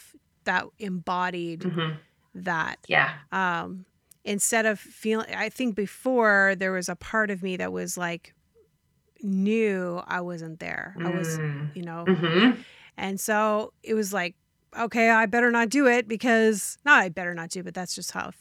that embodied mm-hmm that. Yeah. Um, instead of feeling, I think before there was a part of me that was like, knew I wasn't there. Mm. I was, you know, mm-hmm. and so it was like, okay, I better not do it because not, I better not do, but that's just how it